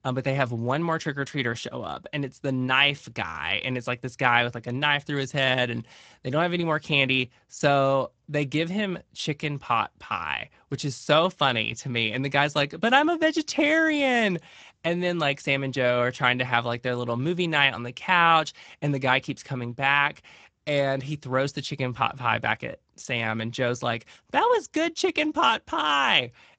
Um, but they have one more trick-or-treater show up and it's the knife guy and it's like this guy with like a knife through his head and they don't have any more candy so they give him chicken pot pie which is so funny to me and the guy's like but i'm a vegetarian and then like sam and joe are trying to have like their little movie night on the couch and the guy keeps coming back and he throws the chicken pot pie back at sam and joe's like that was good chicken pot pie